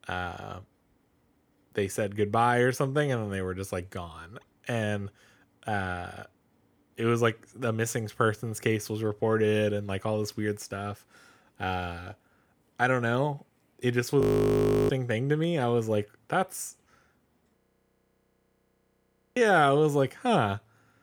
they said goodbye or something and then they were just like gone and uh it was like the missing persons case was reported, and like all this weird stuff. Uh, I don't know. It just was interesting thing to me. I was like, "That's Yeah, I was like, "Huh?